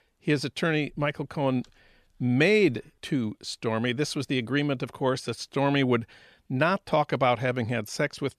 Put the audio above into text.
His attorney Michael Cohen made to Stormy. This was the agreement, of course, that Stormy would not talk about having had sex with